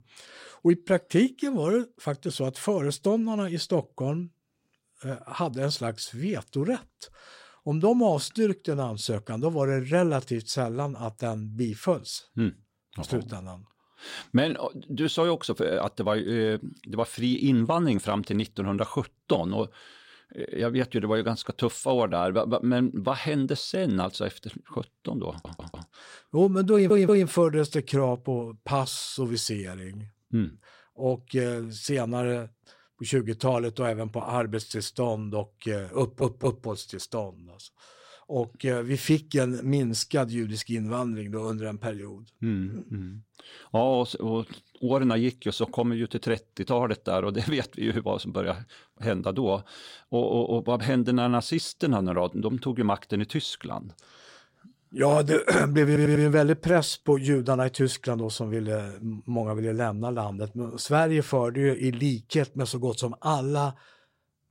Och i praktiken var det faktiskt så att föreståndarna i Stockholm hade en slags vetorätt. Om de avstyrkte en ansökan då var det relativt sällan att den bifölls. Mm. Men du sa ju också att det var, det var fri invandring fram till 1917. Och jag vet ju det var ju ganska tuffa år där. Men vad hände sen, alltså efter 17 då? Jo, men då infördes det krav på pass och visering. Mm. Och senare 20-talet och även på arbetstillstånd och uppehållstillstånd. Alltså. Och vi fick en minskad judisk invandring då under en period. Mm. Mm. Ja, och, så, och, och åren gick ju så kommer ju till 30-talet där och det vet vi ju vad som började hända då. Och, och, och vad hände när nazisterna, de tog ju makten i Tyskland. Ja, det blev ju en väldig press på judarna i Tyskland och som ville, många ville lämna landet. Men Sverige förde ju i likhet med så gott som alla